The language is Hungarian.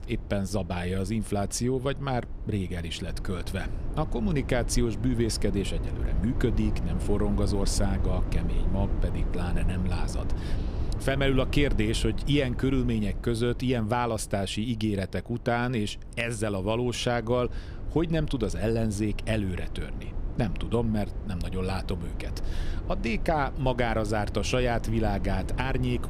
éppen zabálja az infláció, vagy már régen is lett költve. A kommunikációs bűvészkedés egyelőre működik, nem forrong az országa, a kemény mag pedig pláne nem lázad. Femelül a kérdés, hogy ilyen körülmények között, ilyen választási ígéretek után, és ezzel a valósággal, hogy nem tud az ellenzék előre törni. Nem tudom, mert nem nagyon látom őket. A DK magára zárta a saját világát, árnyék